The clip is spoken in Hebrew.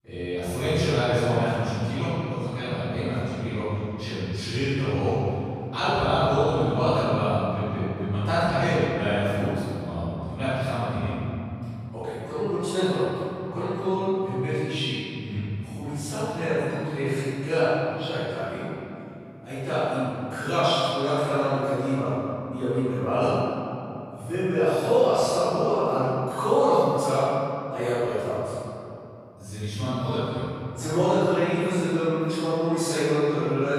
הפריים שלו היה באזור ה-150 קילו, לאורך הקרע, 140-150 קילו של שריר טהור. על פניו, גורדון, מדובר כאן במתת ב- ב- ב- האל להיאבקות. כלומר, נתוני הפתיחה מדהימים. אוקיי, okay. קודם כל, שני דברים. קודם כל, היבט אישי. Mm-hmm. חולצת ההיאבקות היחידה שהייתה לי, הייתה עם קראש, תמונה קטנה מקדימה, מימין למעלה, ומאחור שרוע על כל החולצה, היה ברט ברטהארט. זה נשמע מאוד אקראי. זה מאוד אקראי, וזה גם נשמע כמו ניסיון